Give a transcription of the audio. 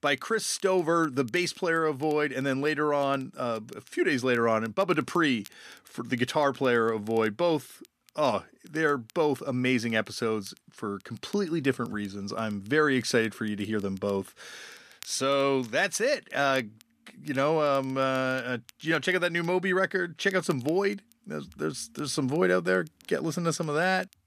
by Chris Stover, the bass player of Void, and then later on, uh, a few days later on, and Bubba Dupree for the guitar player of Void. Both, oh, they're both amazing episodes for completely different reasons. I'm very excited for you to hear them both. So that's it. Uh, you know, um, uh, uh, you know. check out that new Moby record. Check out some Void. There's, there's, there's some Void out there. Get listen to some of that.